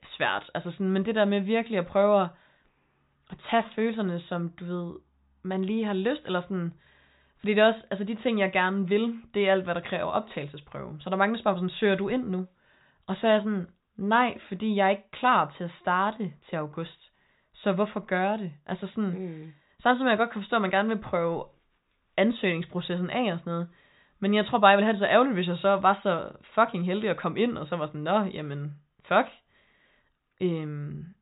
svært, altså sådan, men det der med virkelig at prøve at, at tage følelserne, som du ved, man lige har lyst, eller sådan, fordi det er også, altså de ting, jeg gerne vil, det er alt, hvad der kræver optagelsesprøve. Så der er mange, der sådan, søger du ind nu? Og så er jeg sådan, nej, fordi jeg er ikke klar til at starte til august, så hvorfor gøre det? Altså sådan, mm. samtidig med, at jeg godt kan forstå, at man gerne vil prøve ansøgningsprocessen af og sådan noget, men jeg tror bare, jeg ville have det så ærgerligt, hvis jeg så var så fucking heldig at komme ind, og så var sådan, nå, jamen, fuck. Øhm,